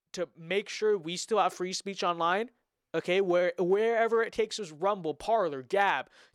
to make sure we still have free speech online, okay? Where wherever it takes us Rumble, Parlor, Gab,